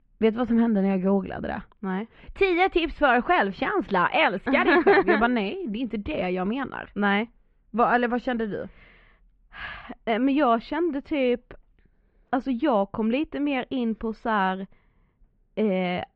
Vet du vad som hände när jag googlade det? Nej Tio tips för självkänsla, älskar dig självkänsla, jag bara nej det är inte det jag menar Nej, vad, eller vad kände du? Men jag kände typ, alltså jag kom lite mer in på så här,